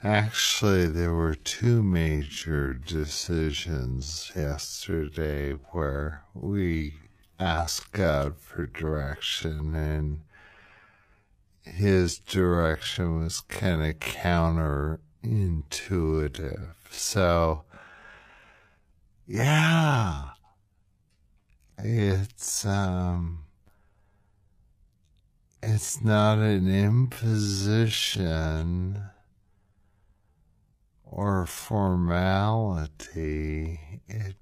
Actually there were two major decisions yesterday where we asked God for direction and his direction was kinda of counterintuitive. So yeah. It's um, it's not an imposition or formality. It